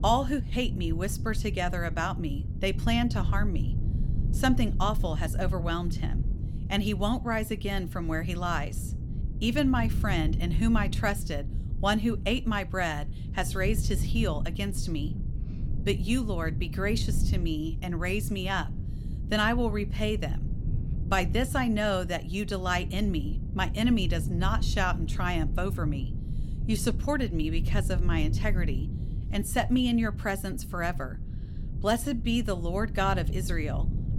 All who hate me whisper together about me. They plan to harm me. Something awful has overwhelmed him, and he won't rise again from where he lies. Even my friend in whom I trusted, one who ate my bread, has raised his heel against me. But you, Lord, be gracious to me and raise me up. Then I will repay them. By this I know that you delight in me. My enemy does not shout and triumph over me. You supported me because of my integrity and set me in your presence forever. Blessed be the Lord God of Israel,